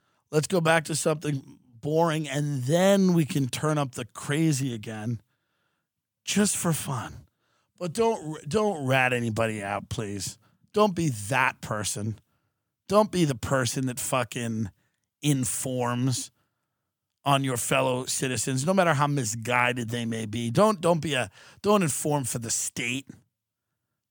Let's go back to something boring and then we can turn up the crazy again just for fun. But don't don't rat anybody out, please. Don't be that person. Don't be the person that fucking informs on your fellow citizens, no matter how misguided they may be. Don't don't be a don't inform for the state.